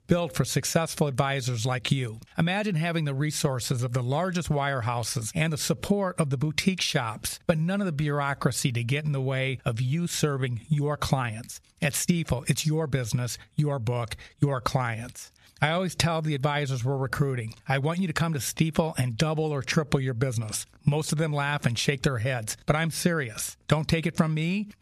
built for successful advisors like you. Imagine having the resources of the largest wirehouses and the support of the boutique shops, but none of the bureaucracy to get in the way of you serving your clients. At Stiefel, it's your business, your book, your clients. I always tell the advisors we're recruiting, I want you to come to Stiefel and double or triple your business. Most of them laugh and shake their heads, but I'm serious. Don't take it from me,